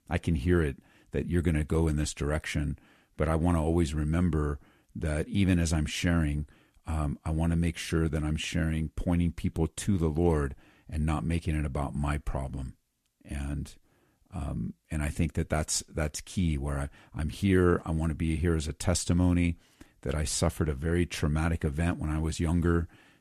I can hear it that you're going to go in this direction, but I want to always remember that even as I'm sharing, um, I want to make sure that I'm sharing, pointing people to the Lord, and not making it about my problem. and um, And I think that that's that's key. Where I, I'm here, I want to be here as a testimony that I suffered a very traumatic event when I was younger.